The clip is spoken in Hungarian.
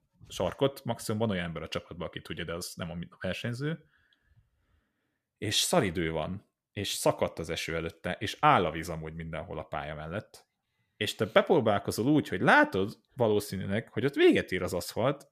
sarkot. Maximum van olyan ember a csapatban, aki tudja, de az nem a versenyző. És szaridő van, és szakadt az eső előtte, és áll a víz amúgy mindenhol a pálya mellett. És te bepróbálkozol úgy, hogy látod valószínűleg, hogy ott véget ír az aszfalt,